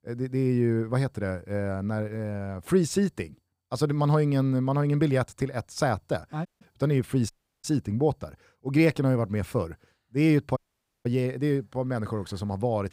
det, det är ju, vad heter det, eh, när, eh, free seating. Alltså man har, ju ingen, man har ingen biljett till ett säte, Nej. utan det är ju free seating båtar. Och grekerna har ju varit med förr. Det är ju ett par, det är ett par människor också som har